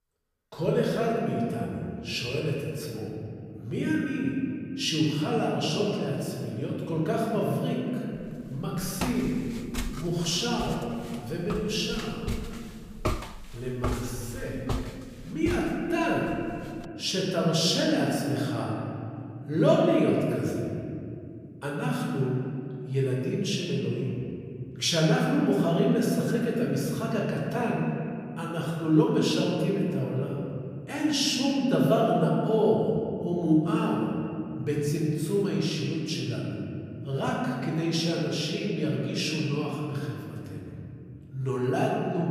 כל אחד מאיתנו שואל את עצמו, מי אני? שאוכל להרשות לעצמי להיות כל כך מבריק, מקסים, מוכשר ומאושר. למעשה, מי אתה שתרשה לעצמך לא להיות כזה? אנחנו ילדים של אלוהים. כשאנחנו בוחרים לשחק את המשחק הקטן, אנחנו לא משרתים את העולם. אין שום דבר נאור או מואר בצמצום האישיות שלנו, רק כדי שאנשים ירגישו נוח בחברתנו. נולדנו